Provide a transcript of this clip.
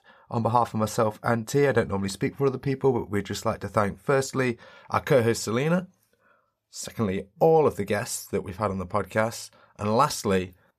on behalf of myself and t. i don't normally speak for other people, but we'd just like to thank firstly our co-host selena. secondly, all of the guests that we've had on the podcast. and lastly,